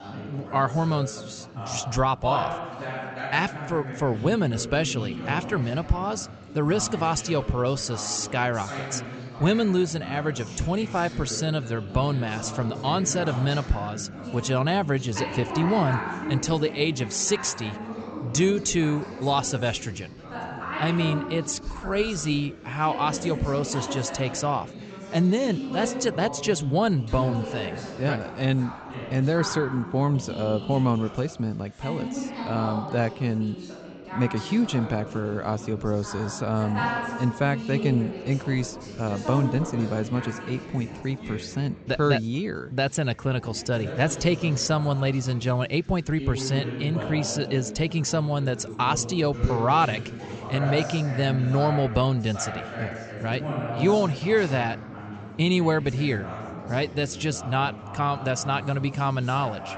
our hormones just drop off. For, for women especially after menopause the risk of osteoporosis skyrockets women lose an average of 25% of their bone mass from the onset of menopause which on average is at 51 until the age of 60 due to loss of estrogen. Yeah. i mean it's crazy how osteoporosis just takes off and then that's just that's just one bone yeah. thing yeah right? and. And there are certain forms of hormone replacement like pellets um, that can make a huge impact for osteoporosis. Um, in fact, they can increase uh, bone density by as much as 8.3% that, per that, year. That's in a clinical study. That's taking someone, ladies and gentlemen, 8.3% increase is taking someone that's osteoporotic and making them normal bone density. Yes. Right? You won't hear that anywhere but here. Right, that's just not com- that's not going to be common knowledge,